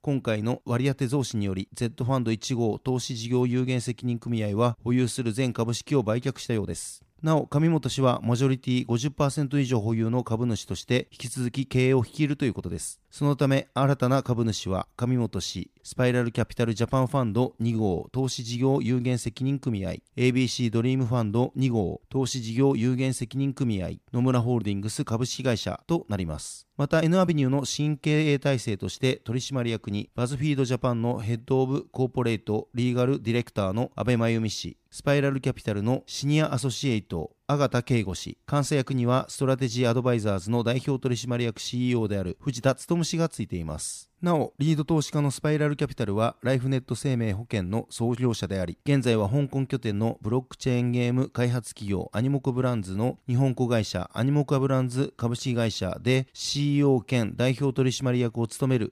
今回の割当増資により、Z ファンド1号投資事業有限責任組合は保有する全株式を売却したようです。なお、上本氏は、マジョリティ50%以上保有の株主として、引き続き経営を率いるということです。そのため、新たな株主は、上本氏、スパイラルキャピタルジャパンファンド2号、投資事業有限責任組合、ABC ドリームファンド2号、投資事業有限責任組合、野村ホールディングス株式会社となります。また、N アビニューの新経営体制として、取締役に、バズフィードジャパンのヘッドオブコーポレートリーガルディレクターの安倍まゆみ氏、スパイラルキャピタルのシニアアソシエイト、アガタ・ケイゴ氏。関西役には、ストラテジー・アドバイザーズの代表取締役 CEO である、藤田・勤氏がついています。なお、リード投資家のスパイラルキャピタルは、ライフネット生命保険の創業者であり、現在は香港拠点のブロックチェーンゲーム開発企業、アニモコブランズの日本子会社、アニモコブランズ株式会社で、CEO 兼代表取締役を務める